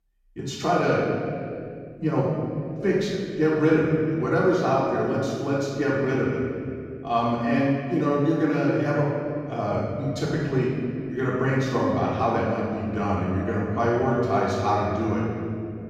it's try to, you know, fix it, get rid of it, whatever's out there. Let's let's get rid of it. Um, and you know, you're gonna have a. Uh, you typically, you're gonna brainstorm about how that might be done, and you're gonna prioritize how to do it.